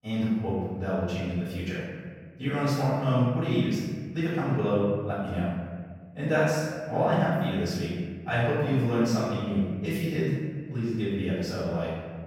and hope that will change in the future. Do you run a smart home? What do you use? Leave a comment below, let me know. And that's all I have for you this week. I hope you've learned something new. If you did, please give the episode a like.